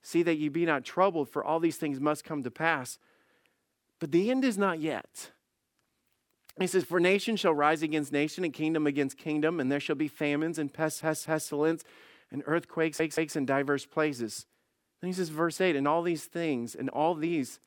See that ye be not troubled, for all these things must come to pass. But the end is not yet. He says, For nation shall rise against nation and kingdom against kingdom, and there shall be famines and pestilence. And earthquakes in diverse places. Then he says, verse 8, and all these things and all these